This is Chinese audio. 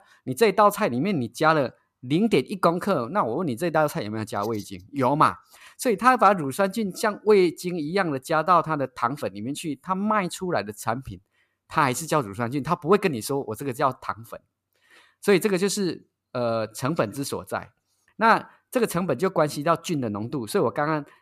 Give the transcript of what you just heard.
、你这一道菜里面你加了。零点一克，那我问你，这道菜有没有加味精？有嘛？所以他把乳酸菌像味精一样的加到他的糖粉里面去，他卖出来的产品，他还是叫乳酸菌，他不会跟你说我这个叫糖粉。所以这个就是呃成本之所在。那这个成本就关系到菌的浓度，所以我刚刚